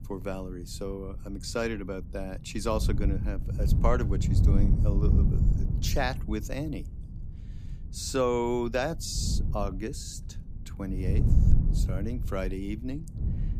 for Valerie. So uh, I'm excited about that. She's also going to have as part of what she's doing a little uh, chat with Annie. So that's August 28th, starting Friday evening.